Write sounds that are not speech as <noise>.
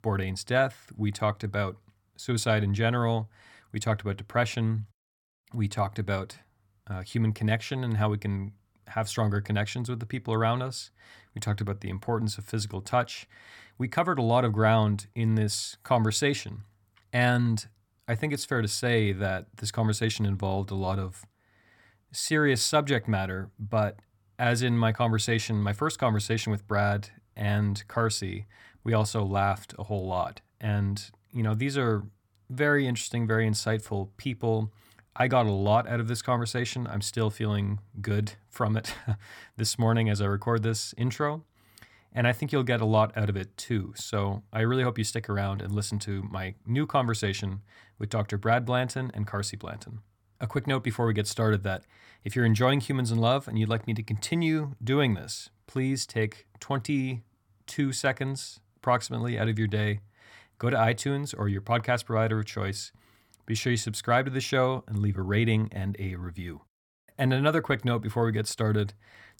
Bourdain's death, we talked about suicide in general, we talked about depression we talked about uh, human connection and how we can have stronger connections with the people around us. we talked about the importance of physical touch. we covered a lot of ground in this conversation. and i think it's fair to say that this conversation involved a lot of serious subject matter. but as in my conversation, my first conversation with brad and carsey, we also laughed a whole lot. and, you know, these are very interesting, very insightful people. I got a lot out of this conversation. I'm still feeling good from it <laughs> this morning as I record this intro. And I think you'll get a lot out of it too. So I really hope you stick around and listen to my new conversation with Dr. Brad Blanton and Carsey Blanton. A quick note before we get started that if you're enjoying Humans in Love and you'd like me to continue doing this, please take 22 seconds approximately out of your day, go to iTunes or your podcast provider of choice. Be sure you subscribe to the show and leave a rating and a review. And another quick note before we get started